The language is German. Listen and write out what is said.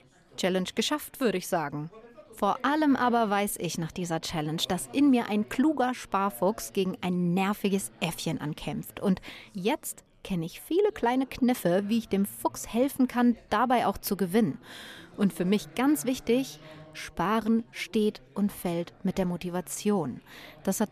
Challenge geschafft, würde ich sagen. Vor allem aber weiß ich nach dieser Challenge, dass in mir ein kluger Sparfuchs gegen ein nerviges Äffchen ankämpft und jetzt kenne ich viele kleine Kniffe, wie ich dem Fuchs helfen kann, dabei auch zu gewinnen. Und für mich ganz wichtig, Sparen steht und fällt mit der Motivation. Das hat